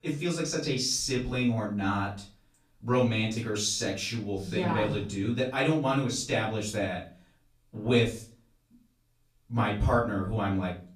it feels like such a sibling or not romantic or sexual thing yeah. to be able to do that. I don't want to establish that with my partner who I'm like,